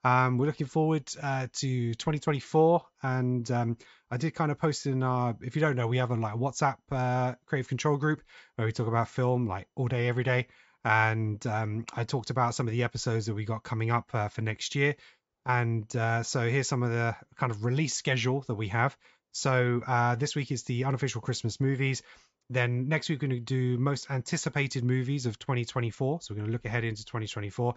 Um, we're looking forward uh, to 2024. And um, I did kind of post in our, if you don't know, we have a like WhatsApp uh, Creative Control group where we talk about film like all day, every day. And um, I talked about some of the episodes that we got coming up uh, for next year. And uh, so here's some of the kind of release schedule that we have. So uh, this week is the unofficial Christmas movies. Then next week we're gonna do most anticipated movies of 2024. So we're gonna look ahead into